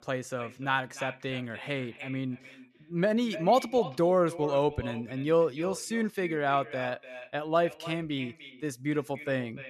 place of not accepting or hate, I mean, many multiple doors will open and, and you'll you'll soon figure out that that life can be this beautiful thing.